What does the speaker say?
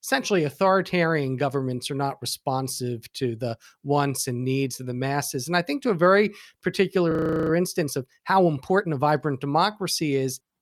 essentially authoritarian governments are not responsive to the wants and needs of the masses. And I think to a very particular instance of how important a vibrant democracy is.